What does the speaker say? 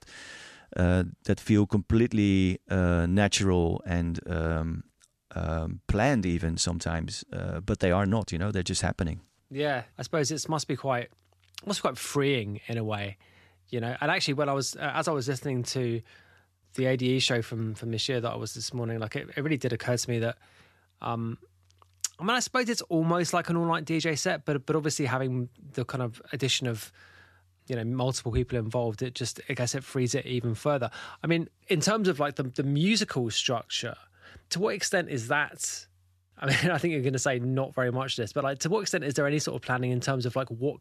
uh, that feel completely uh, natural and. Um, um, planned even sometimes uh, but they are not you know they're just happening yeah i suppose it's must be quite must be quite freeing in a way you know and actually when i was uh, as i was listening to the ade show from from this year that i was this morning like it, it really did occur to me that um i mean i suppose it's almost like an all-night dj set but but obviously having the kind of addition of you know multiple people involved it just i guess it frees it even further i mean in terms of like the the musical structure to what extent is that i mean i think you're going to say not very much this but like to what extent is there any sort of planning in terms of like what